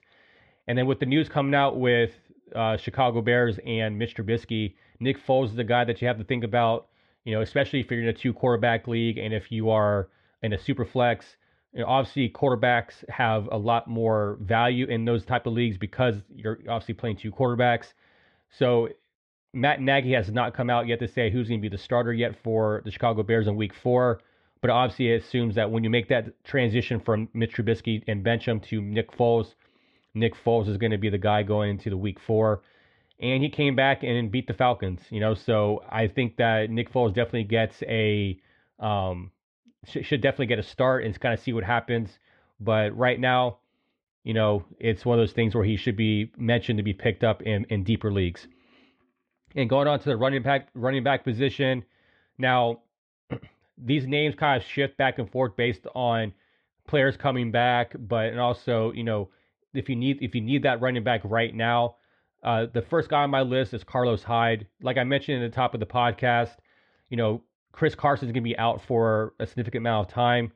And then with the news coming out with uh, Chicago Bears and Mr. Trubisky, Nick Foles is the guy that you have to think about, you know, especially if you're in a two quarterback league and if you are in a super flex. You know, obviously, quarterbacks have a lot more value in those type of leagues because you're obviously playing two quarterbacks, so. Matt Nagy has not come out yet to say who's going to be the starter yet for the Chicago Bears in week four. But obviously, it assumes that when you make that transition from Mitch Trubisky and Benchum to Nick Foles, Nick Foles is going to be the guy going into the week four. And he came back and beat the Falcons, you know. So I think that Nick Foles definitely gets a um, should definitely get a start and kind of see what happens. But right now, you know, it's one of those things where he should be mentioned to be picked up in in deeper leagues. And going on to the running back, running back position. Now, these names kind of shift back and forth based on players coming back, but and also, you know, if you need if you need that running back right now, uh, the first guy on my list is Carlos Hyde. Like I mentioned at the top of the podcast, you know, Chris Carson's gonna be out for a significant amount of time.